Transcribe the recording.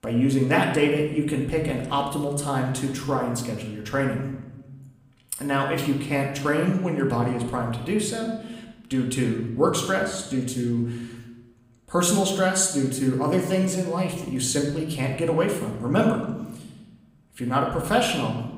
By using that data, you can pick an optimal time to try and schedule your training. Now, if you can't train when your body is primed to do so, due to work stress, due to personal stress, due to other things in life that you simply can't get away from, remember, if you're not a professional,